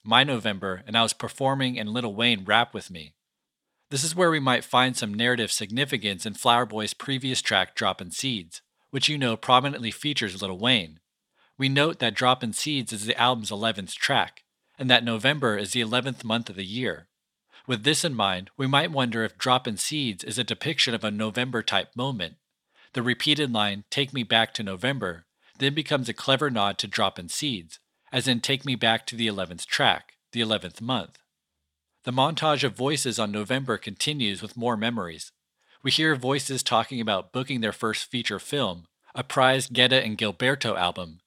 My November, and I was performing, and Little Wayne rap with me. This is where we might find some narrative significance in Flower Boy's previous track, "Dropping Seeds which you know prominently features Little Wayne. We note that Drop in Seeds is the album's 11th track, and that November is the 11th month of the year. With this in mind, we might wonder if Drop in Seeds is a depiction of a November-type moment. The repeated line "Take me back to November" then becomes a clever nod to Drop in Seeds, as in "take me back to the 11th track, the 11th month." The montage of voices on November continues with more memories. We hear voices talking about booking their first feature film, a prized Geta and Gilberto album,